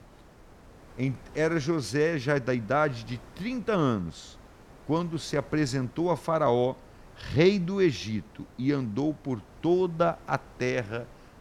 Era José, já da idade de 30 anos, quando se apresentou a Faraó, rei do Egito, e andou por toda a terra